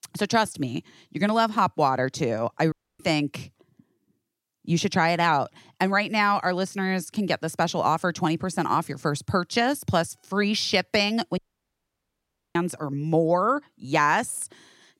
So trust me, you're going to love hop water too. I think you should try it out and right now our listeners can get the special offer 20% off your first purchase plus free shipping when cans or more yes